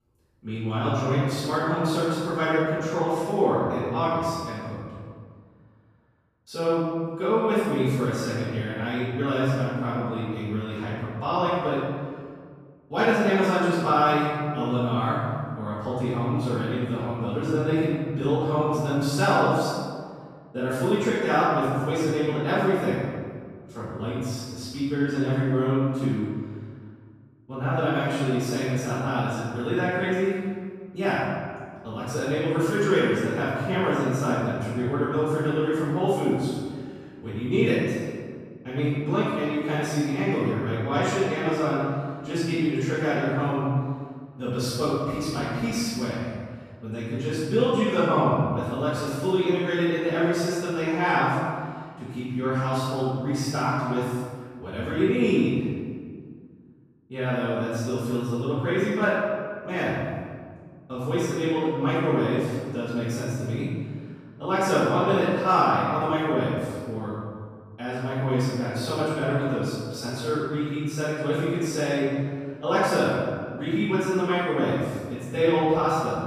meanwhile, joined smart home service provider Control4 in August." End quote. So, go with me for a second here. And I realize I'm probably being really hyperbolic, but why doesn't Amazon just buy a Lennar or a Pulte Homes or any of the home builders? Then they can build homes themselves that are fully tricked out with voice enabled everything from lights to speakers in every room to. Well, now that I'm actually saying this out loud, is it really that crazy? Yeah. Alexa enabled refrigerators that have cameras inside them to reorder milk for delivery from Whole Foods when you need it. I mean, blink, and you kind of see the angle here, right? Why should Amazon just get you to trick out your home the bespoke piece by piece way when they could just build you the home with Alexa fully integrated into every system they have to keep your household restocked with whatever you need? Yeah, though, that still feels a little crazy, but man. A voice enabled microwave does make sense to me. Alexa, one minute high on the microwave. Or, as microwaves have gotten so much better with those sensor reheat settings, what if you could say, Alexa, reheat what's in the microwave? It's day old pasta.